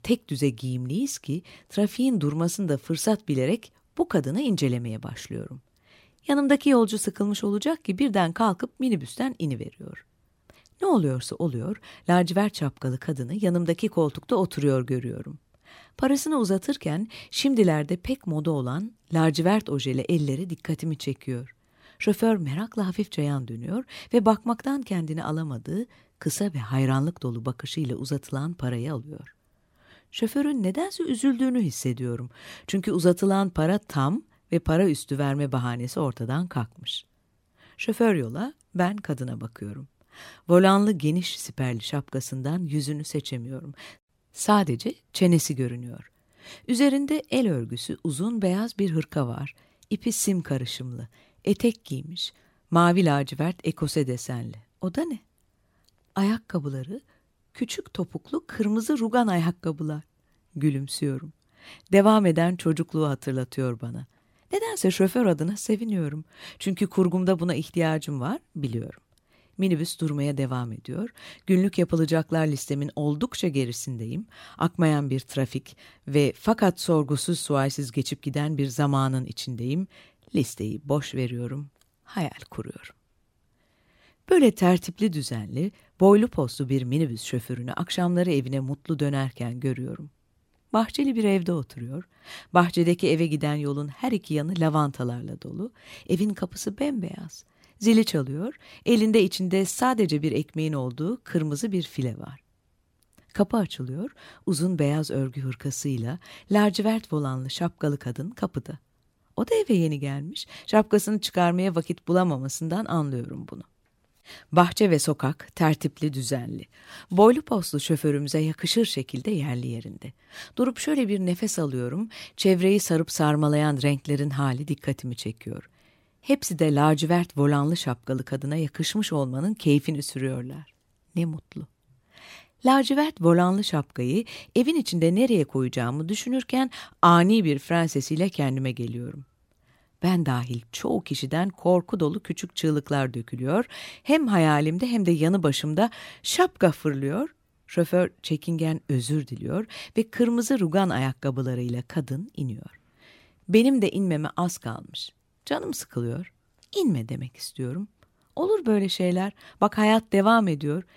tek düze giyimliyiz ki trafiğin durmasında fırsat bilerek bu kadını incelemeye başlıyorum. Yanımdaki yolcu sıkılmış olacak ki birden kalkıp minibüsten ini veriyor. Ne oluyorsa oluyor, lacivert çapkalı kadını yanımdaki koltukta oturuyor görüyorum. Parasını uzatırken şimdilerde pek moda olan lacivert ojeli elleri dikkatimi çekiyor. Şoför merakla hafifçe yan dönüyor ve bakmaktan kendini alamadığı kısa ve hayranlık dolu bakışıyla uzatılan parayı alıyor. Şoförün nedense üzüldüğünü hissediyorum. Çünkü uzatılan para tam ve para üstü verme bahanesi ortadan kalkmış. Şoför yola ben kadına bakıyorum. Volanlı geniş siperli şapkasından yüzünü seçemiyorum. Sadece çenesi görünüyor. Üzerinde el örgüsü uzun beyaz bir hırka var. İpi sim karışımlı. Etek giymiş. Mavi lacivert ekose desenli. O da ne? Ayakkabıları küçük topuklu kırmızı rugan ayakkabılar. GülümSüyorum. Devam eden çocukluğu hatırlatıyor bana. Nedense şoför adına seviniyorum. Çünkü kurgumda buna ihtiyacım var, biliyorum. Minibüs durmaya devam ediyor. Günlük yapılacaklar listemin oldukça gerisindeyim. Akmayan bir trafik ve fakat sorgusuz sualsiz geçip giden bir zamanın içindeyim. Listeyi boş veriyorum. Hayal kuruyorum. Böyle tertipli düzenli, boylu poslu bir minibüs şoförünü akşamları evine mutlu dönerken görüyorum. Bahçeli bir evde oturuyor. Bahçedeki eve giden yolun her iki yanı lavantalarla dolu. Evin kapısı bembeyaz. Zili çalıyor, elinde içinde sadece bir ekmeğin olduğu kırmızı bir file var. Kapı açılıyor, uzun beyaz örgü hırkasıyla, lacivert volanlı şapkalı kadın kapıda. O da eve yeni gelmiş, şapkasını çıkarmaya vakit bulamamasından anlıyorum bunu. Bahçe ve sokak tertipli, düzenli. Boylu poslu şoförümüze yakışır şekilde yerli yerinde. Durup şöyle bir nefes alıyorum, çevreyi sarıp sarmalayan renklerin hali dikkatimi çekiyor hepsi de lacivert volanlı şapkalı kadına yakışmış olmanın keyfini sürüyorlar. Ne mutlu. Lacivert volanlı şapkayı evin içinde nereye koyacağımı düşünürken ani bir fransesiyle kendime geliyorum. Ben dahil çoğu kişiden korku dolu küçük çığlıklar dökülüyor. Hem hayalimde hem de yanı başımda şapka fırlıyor. Şoför çekingen özür diliyor ve kırmızı rugan ayakkabılarıyla kadın iniyor. Benim de inmeme az kalmış. Canım sıkılıyor. İnme demek istiyorum. Olur böyle şeyler. Bak hayat devam ediyor.